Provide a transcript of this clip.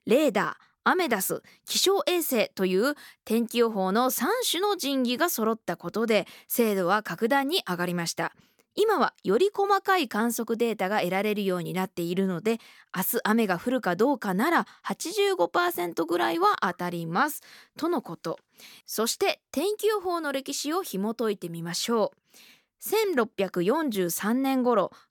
レーダー雨出す気象衛星という天気予報の3種の神器が揃ったことで精度は格段に上がりました今はより細かい観測データが得られるようになっているので明日雨が降るかどうかなら85%ぐらいは当たりますととのことそして天気予報の歴史をひも解いてみましょう1643年頃